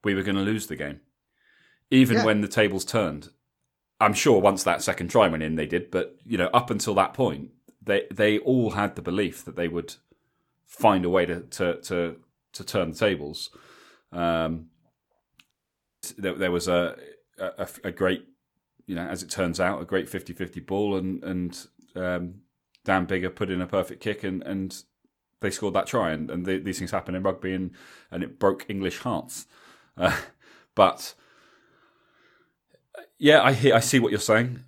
we were going to lose the game, even yeah. when the tables turned." I'm sure once that second try went in, they did, but you know, up until that point they they all had the belief that they would find a way to to, to, to turn the tables um, was there, there was a, a, a great you know as it turns out a great 50-50 ball and and um, Dan Bigger put in a perfect kick and and they scored that try and and the, these things happen in rugby and, and it broke english hearts uh, but yeah, I I see what you're saying.